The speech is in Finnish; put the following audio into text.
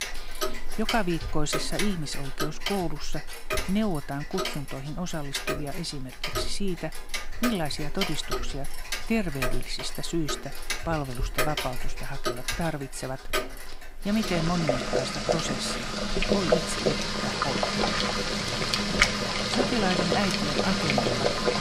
Joka viikkoisessa ihmisoikeuskoulussa neuvotaan kutsuntoihin osallistuvia esimerkiksi siitä, millaisia todistuksia terveydellisistä syistä palvelusta vapautusta hakevat tarvitsevat ja miten monimutkaista prosessia voi itse yrittää hoitaa. Sotilaiden äitien agendalla